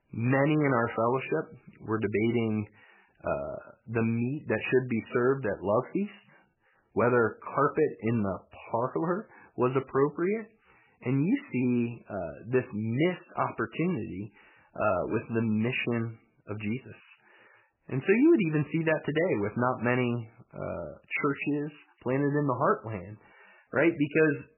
many in our fellowship were debating uh, the meat that should be served at love feast, whether carpet in the parlor was appropriate. And you see uh, this missed opportunity uh, with the mission of Jesus. And so you would even see that today with not many uh, churches planted in the heartland, right? Because